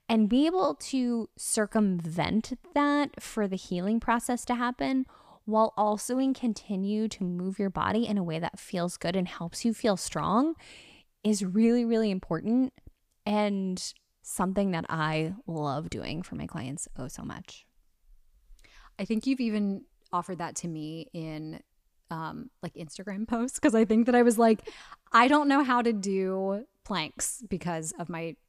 And be able to circumvent that for the healing process to happen while also in continue to move your body in a way that feels good and helps you feel strong is really really important and something that I love doing for my clients oh so much. I think you've even offered that to me in um like Instagram posts cuz I think that I was like I don't know how to do planks because of my